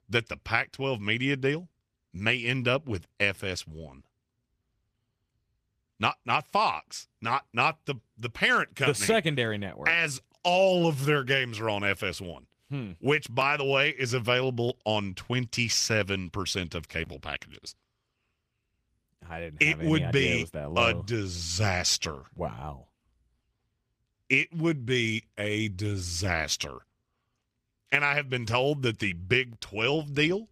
that the Pac 12 media deal may end up with FS1. Not, not Fox, not not the, the parent company. The secondary network. As all of their games are on FS one. Hmm. Which, by the way, is available on twenty seven percent of cable packages. I didn't have It any would idea be it was that low. a disaster. Wow. It would be a disaster. And I have been told that the Big 12 deal